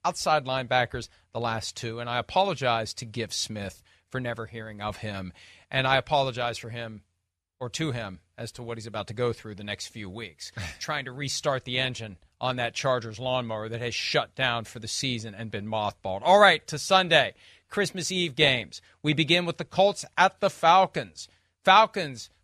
outside linebackers the last two, and i apologize to Giff smith for never hearing of him, and i apologize for him, or to him, as to what he's about to go through the next few weeks, trying to restart the engine on that chargers lawnmower that has shut down for the season and been mothballed. all right, to sunday. Christmas Eve games. We begin with the Colts at the Falcons. Falcons